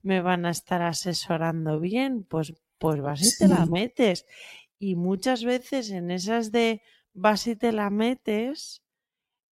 me van a estar asesorando bien? Pues, pues vas y sí. te la metes. Y muchas veces en esas de vas y te la metes.